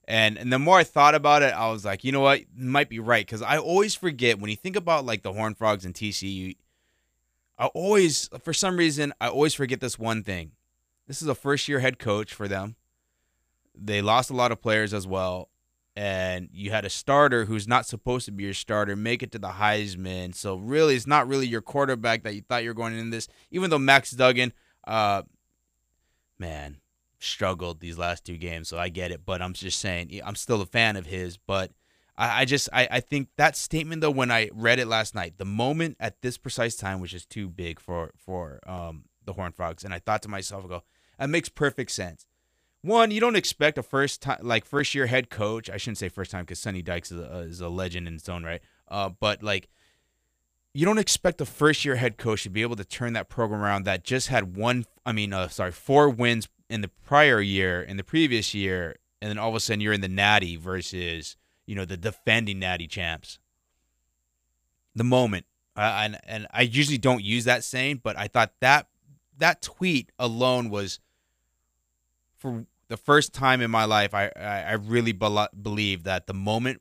And, and the more I thought about it, I was like, you know what? You might be right. Because I always forget when you think about like the Horn Frogs and TCU, I always, for some reason, I always forget this one thing. This is a first year head coach for them, they lost a lot of players as well. And you had a starter who's not supposed to be your starter, make it to the Heisman. So really it's not really your quarterback that you thought you're going in this, even though Max Duggan, uh, man, struggled these last two games. So I get it. But I'm just saying, I'm still a fan of his. But I, I just I, I think that statement though, when I read it last night, the moment at this precise time, which is too big for for um the Horn Frogs, and I thought to myself, I go, that makes perfect sense one you don't expect a first time like first year head coach i shouldn't say first time because sunny dykes is a, is a legend in his own right uh, but like you don't expect a first year head coach to be able to turn that program around that just had one i mean uh, sorry four wins in the prior year in the previous year and then all of a sudden you're in the natty versus you know the defending natty champs the moment i uh, and, and i usually don't use that saying but i thought that that tweet alone was for the first time in my life I I really believe that the moment